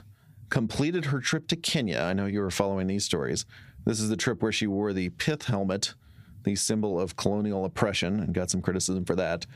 completed her trip to Kenya. I know you were following these stories. This is the trip where she wore the pith helmet, the symbol of colonial oppression, and got some criticism for that.